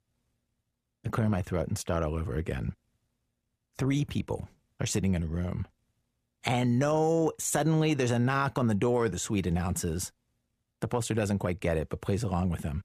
I clear my throat and start all over again. Three people are sitting in a room. And no, suddenly there's a knock on the door, the Swede announces. The poster doesn't quite get it, but plays along with him.